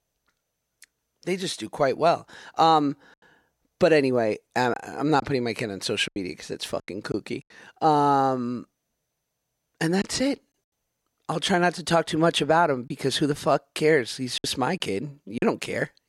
they just do quite well um, but anyway i'm not putting my kid on social media because it's fucking kooky um, and that's it i'll try not to talk too much about him because who the fuck cares he's just my kid you don't care